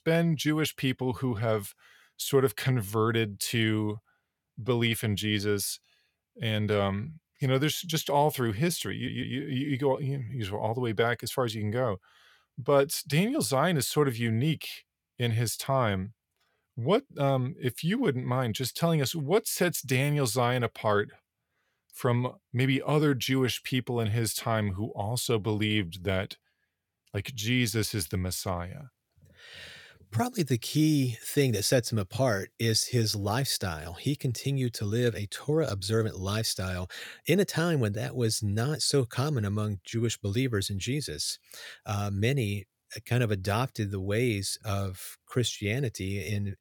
been Jewish people who have sort of converted to belief in Jesus and, um, you know, there's just all through history. You, you, you, go, you, you go all the way back as far as you can go. But Daniel Zion is sort of unique in his time. What, um, if you wouldn't mind just telling us, what sets Daniel Zion apart from maybe other Jewish people in his time who also believed that, like, Jesus is the Messiah? Probably the key thing that sets him apart is his lifestyle. He continued to live a Torah observant lifestyle in a time when that was not so common among Jewish believers. In Jesus, uh, many kind of adopted the ways of Christianity in